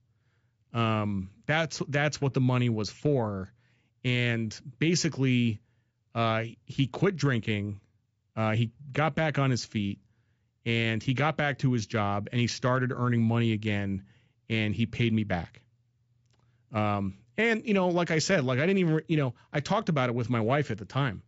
Um, that's that's what the money was for. And basically, uh, he quit drinking. Uh, he got back on his feet, and he got back to his job, and he started earning money again, and he paid me back. Um. And you know like I said like I didn't even you know I talked about it with my wife at the time.